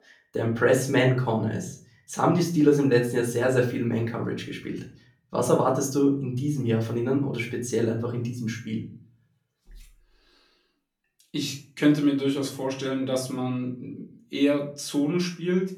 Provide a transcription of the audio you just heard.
der ein Press-Man-Corner ist. Jetzt haben die Steelers im letzten Jahr sehr, sehr viel Man-Coverage gespielt. Was erwartest du in diesem Jahr von ihnen oder speziell einfach in diesem Spiel? Ich könnte mir durchaus vorstellen, dass man eher Zone spielt